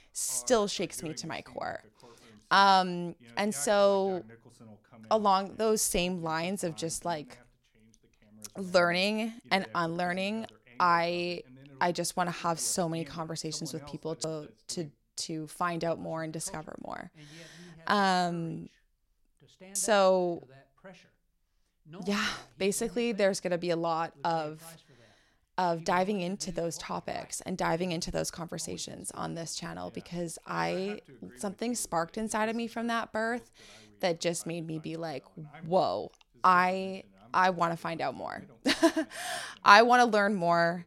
still shakes me to my core. Um, and so, along those same lines of just like learning and unlearning, I I just want to have so many conversations with people to to to find out more and discover more. Um, so. Yeah, basically there's going to be a lot of of diving into those topics and diving into those conversations on this channel because I something sparked inside of me from that birth that just made me be like, "Whoa. I I want to find out more. I want to learn more.